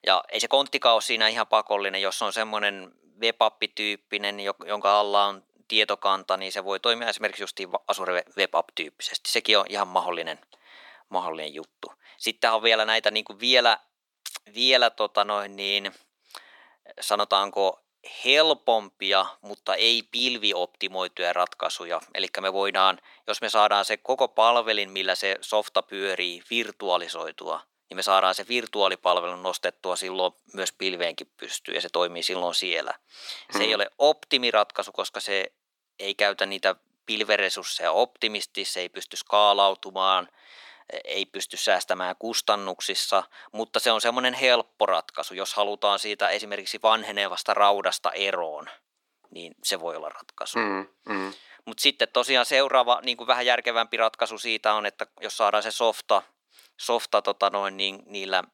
Ja ei se konttikaan ole siinä ihan pakollinen, jos on semmoinen webappityyppinen, jonka alla on tietokanta, niin se voi toimia esimerkiksi justiin Azure webapp-tyyppisesti. Sekin on ihan mahdollinen, mahdollinen juttu. Sitten on vielä näitä niin vielä, vielä tota noin, niin. Sanotaanko helpompia, mutta ei pilvioptimoituja ratkaisuja? Eli me voidaan, jos me saadaan se koko palvelin, millä se softa pyörii virtualisoitua, niin me saadaan se virtuaalipalvelu nostettua silloin myös pilveenkin pystyä ja se toimii silloin siellä. Se hmm. ei ole optimiratkaisu, koska se ei käytä niitä pilveresursseja optimisti, se ei pysty skaalautumaan ei pysty säästämään kustannuksissa, mutta se on semmoinen helppo ratkaisu, jos halutaan siitä esimerkiksi vanhenevasta raudasta eroon, niin se voi olla ratkaisu. Mm, mm. Mutta sitten tosiaan seuraava niin kuin vähän järkevämpi ratkaisu siitä on, että jos saadaan se softa, softa tota noin, niin, niillä